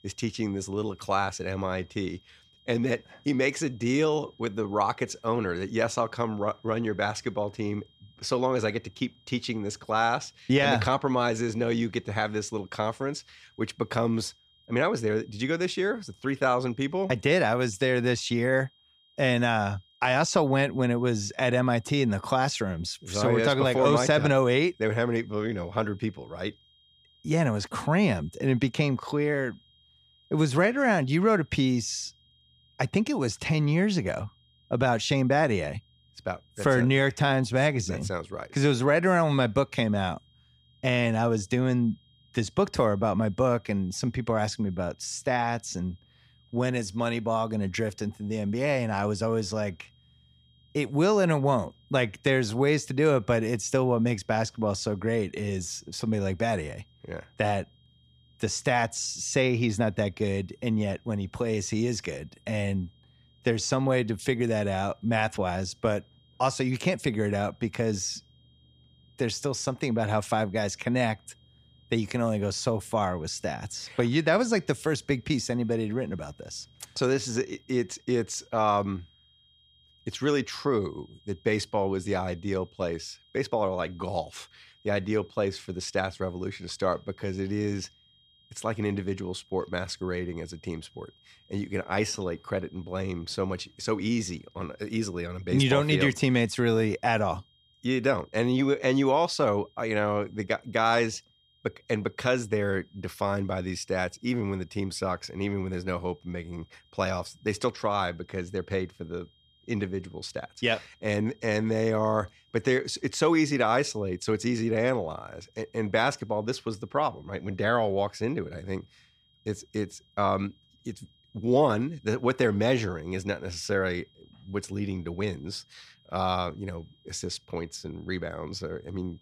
is teaching this little class at MIT, and that he makes a deal with the Rockets owner that yes, I'll come ru- run your basketball team, so long as I get to keep teaching this class. Yeah, and the compromise is no, you get to have this little conference, which becomes. I mean, I was there. Did you go this year? Was it 3,000 people? I did. I was there this year. And uh, I also went when it was at MIT in the classrooms. So I we're talking like 07, night, 08. They would have, you know, 100 people, right? Yeah, and it was crammed. And it became clear. It was right around, you wrote a piece, I think it was 10 years ago, about Shane Battier. It's about- For sounds, New York Times Magazine. That sounds right. Because it was right around when my book came out. And I was doing- this book tour about my book, and some people are asking me about stats and when is Moneyball gonna drift into the NBA? And I was always like, it will and it won't. Like, there's ways to do it, but it's still what makes basketball so great is somebody like Battier. Yeah. That the stats say he's not that good, and yet when he plays, he is good. And there's some way to figure that out math wise, but also you can't figure it out because there's still something about how five guys connect. That you can only go so far with stats, but you, that was like the first big piece anybody had written about this. So this is it, it's it's um, it's really true that baseball was the ideal place. Baseball or like golf, the ideal place for the stats revolution to start because it is, it's like an individual sport masquerading as a team sport, and you can isolate credit and blame so much so easy on easily on a baseball. And you don't field. need your teammates really at all. You don't, and you and you also you know the guys and because they're defined by these stats even when the team sucks and even when there's no hope of making playoffs they still try because they're paid for the individual stats yeah and and they are but they it's so easy to isolate so it's easy to analyze and, and basketball this was the problem right when Daryl walks into it i think it's it's um, it's one that what they're measuring is not necessarily what's leading to wins uh, you know assist points and rebounds or, i mean